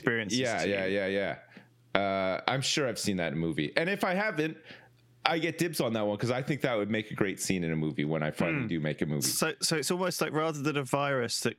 yeah yeah, yeah yeah yeah yeah uh, i'm sure i've seen that in a movie and if i haven't i get dibs on that one because i think that would make a great scene in a movie when i finally mm. do make a movie so so it's almost like rather than a virus that